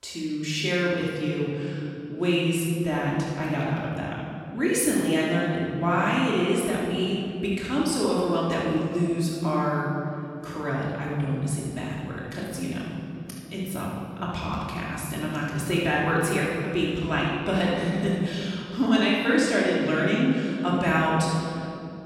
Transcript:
to share with you ways that I got out of that. Recently, I learned why it is that we become so overwhelmed that we lose our crud. I don't want to say the bad word because, you know, it's a, a podcast, and I'm not going to say bad words here. I'm being polite. But when I first started learning about